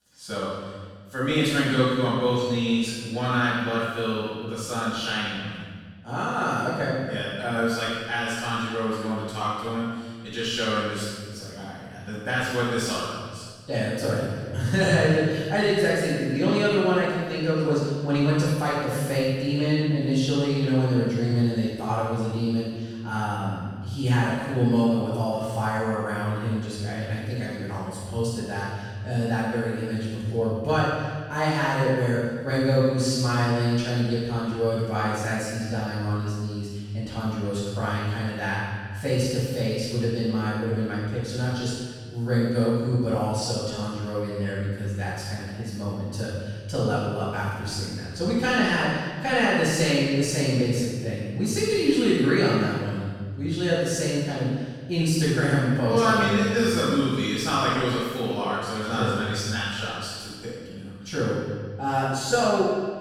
So for me, it's Rengoku on both knees, one eye blood filled with the sun shining on him. Ah, okay, yeah. Uh, it was like as Tanjiro was going to talk to him, it just showed him, just it's like, all right, yeah, th- that's what this arc was. Yeah, that's what I had to. I, I had the exact same thing. The only other one I could think of was when he went to fight the fake demon initially. You know, when they were dreaming and they thought it was a demon. Um, he had a cool moment with all the fire around him. Just and I think I've even almost posted that uh, that very image before. But I had it where Rengoku smiling, trying to give Tanjiro advice as he's dying on his knees, and Tanjiro's crying, kind of that face to face would have been my would have been my pick so not just rengoku but also tanjiro in there because that's kind of his moment to to level up after seeing that. So we kind of had kind of had the same the same basic thing. We seem to usually agree on that one. We usually had the same kind of Instagram post. Well, I right mean, there. this is a movie. It's not like it was a full arc, so there's not True. as many snapshots to pick, you know. True. Uh so